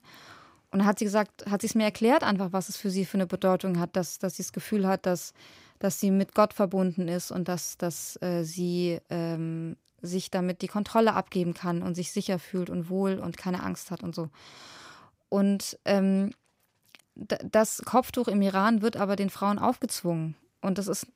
Und dann hat sie gesagt, hat sie es mir erklärt einfach, was es für sie für eine Bedeutung hat, dass, dass sie das Gefühl hat, dass, dass sie mit Gott verbunden ist und dass, dass äh, sie ähm, sich damit die Kontrolle abgeben kann und sich sicher fühlt und wohl und keine Angst hat und so. Und ähm, das Kopftuch im Iran wird aber den Frauen aufgezwungen. Und das ist